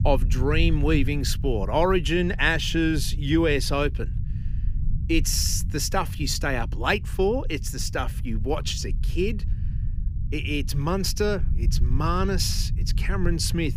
of dream weaving sport. Origin, Ashes, US Open. It's the stuff you stay up late for. It's the stuff you watch as a kid. It's Munster. It's Marnus. It's Cameron